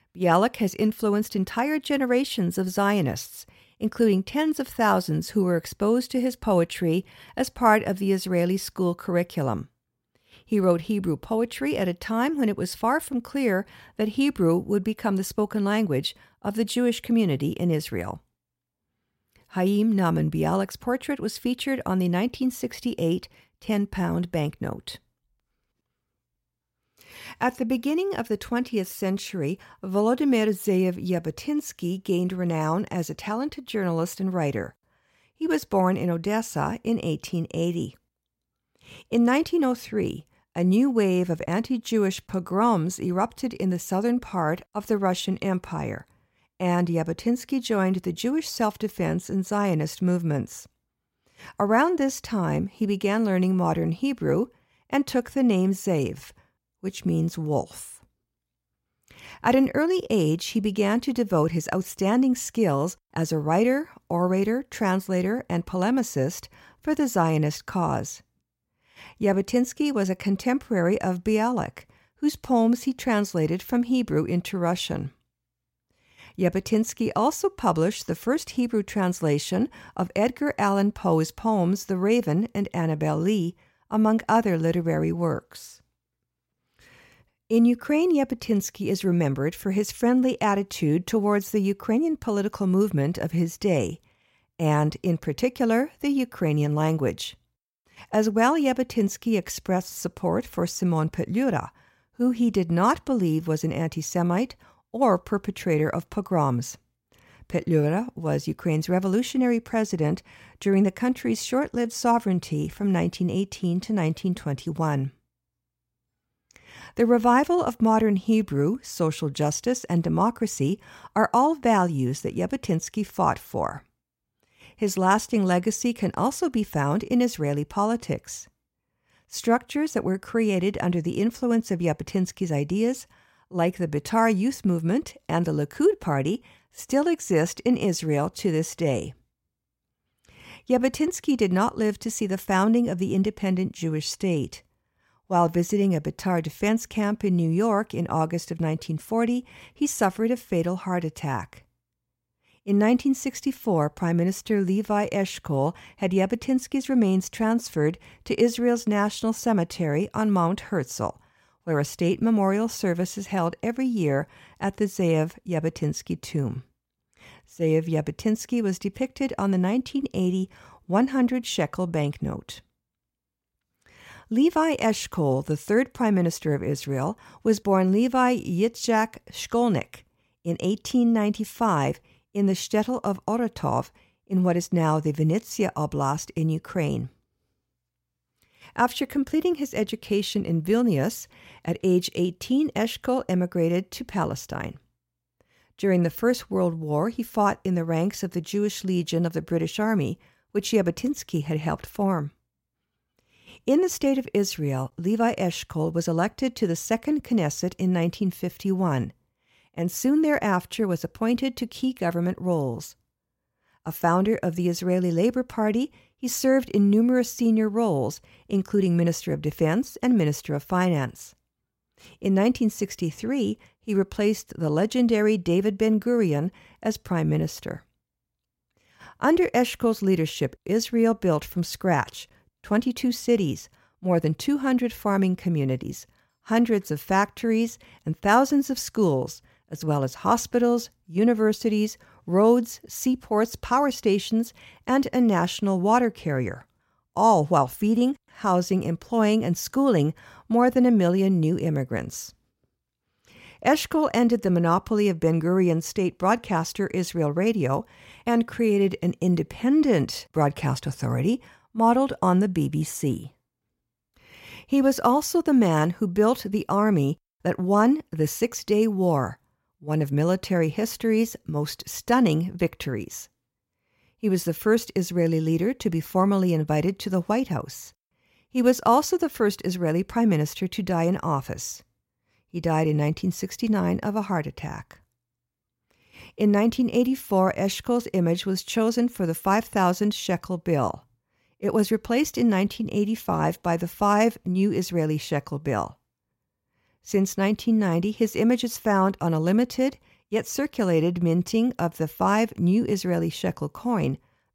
Bialik has influenced entire generations of Zionists, including tens of thousands who were exposed to his poetry as part of the Israeli school curriculum. He wrote Hebrew poetry at a time when it was far from clear that Hebrew would become the spoken language of the Jewish community in Israel. Hayim Nahman Bialik's portrait was featured on the 1968 10 pound banknote. At the beginning of the 20th century, Volodymyr Zaev Yabotinsky gained renown as a talented journalist and writer. He was born in Odessa in 1880. In 1903, a new wave of anti Jewish pogroms erupted in the southern part of the Russian Empire, and Yabotinsky joined the Jewish self defense and Zionist movements. Around this time, he began learning modern Hebrew and took the name Zev, which means wolf. At an early age, he began to devote his outstanding skills as a writer, orator, translator, and polemicist for the Zionist cause. Jabotinsky was a contemporary of Bialik, whose poems he translated from Hebrew into Russian yabatinsky also published the first hebrew translation of edgar allan poe's poems "the raven" and "annabel lee," among other literary works. in ukraine yabatinsky is remembered for his friendly attitude towards the ukrainian political movement of his day, and in particular the ukrainian language. as well, yabatinsky expressed support for simon petliura, who he did not believe was an anti semite. Or perpetrator of pogroms. Petlura was Ukraine's revolutionary president during the country's short lived sovereignty from 1918 to 1921. The revival of modern Hebrew, social justice, and democracy are all values that Yabotinsky fought for. His lasting legacy can also be found in Israeli politics. Structures that were created under the influence of Yabotinsky's ideas. Like the Bitar Youth Movement and the Likud Party, still exist in Israel to this day. Yabatinsky did not live to see the founding of the independent Jewish state. While visiting a Bitar defense camp in New York in August of 1940, he suffered a fatal heart attack. In 1964, Prime Minister Levi Eshkol had Yabatinsky's remains transferred to Israel's National Cemetery on Mount Herzl. Where a state memorial service is held every year at the Zayev Yabatinsky tomb. Zayev Yabatinsky was depicted on the 1980 100 shekel banknote. Levi Eshkol, the third prime minister of Israel, was born Levi Yitzhak Shkolnik in 1895 in the shtetl of Orotov in what is now the Venetia Oblast in Ukraine. After completing his education in Vilnius, at age 18, Eshkol emigrated to Palestine. During the First World War, he fought in the ranks of the Jewish Legion of the British Army, which Yabotinsky had helped form. In the State of Israel, Levi Eshkol was elected to the Second Knesset in 1951 and soon thereafter was appointed to key government roles. A founder of the Israeli Labor Party, he served in numerous senior roles, including Minister of Defense and Minister of Finance. In 1963, he replaced the legendary David Ben Gurion as Prime Minister. Under Eshkol's leadership, Israel built from scratch 22 cities, more than 200 farming communities, hundreds of factories, and thousands of schools, as well as hospitals, universities roads, seaports, power stations, and a national water carrier, all while feeding, housing, employing and schooling more than a million new immigrants. Eshkol ended the monopoly of Ben Gurion State Broadcaster Israel Radio and created an independent broadcast authority modeled on the BBC. He was also the man who built the army that won the 6-day war. One of military history's most stunning victories. He was the first Israeli leader to be formally invited to the White House. He was also the first Israeli Prime Minister to die in office. He died in 1969 of a heart attack. In 1984, Eshkol's image was chosen for the 5,000 shekel bill. It was replaced in 1985 by the 5 new Israeli shekel bill since nineteen ninety his image is found on a limited yet circulated minting of the five new israeli shekel coin